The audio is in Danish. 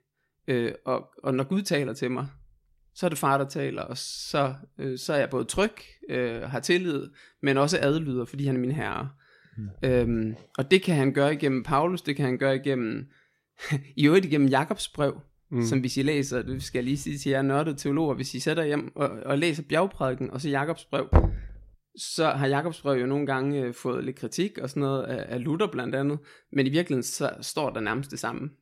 øh, og, og når Gud taler til mig Så er det far der taler Og så, øh, så er jeg både tryg øh, har tillid Men også adlyder fordi han er min herre mm. øhm, Og det kan han gøre igennem Paulus Det kan han gøre igennem I øvrigt igennem Jakobs brev Mm. som hvis I læser, det skal jeg lige sige til teologer, hvis I sætter hjem og, og læser Bjergprædiken og så Jakobsbrev, så har Jakobsbrev jo nogle gange fået lidt kritik og sådan noget af Luther blandt andet, men i virkeligheden så står der nærmest det samme